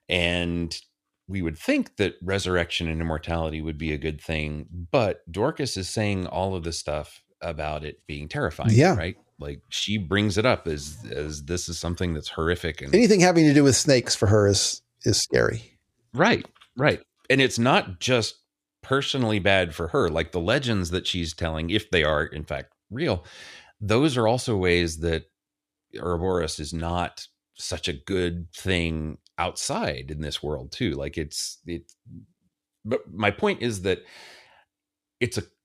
and we would think that resurrection and immortality would be a good thing but dorcas is saying all of this stuff about it being terrifying yeah right like she brings it up as as this is something that's horrific and anything having to do with snakes for her is is scary right right and it's not just personally bad for her like the legends that she's telling if they are in fact real those are also ways that Ouroboros is not such a good thing Outside in this world too, like it's it, but my point is that it's a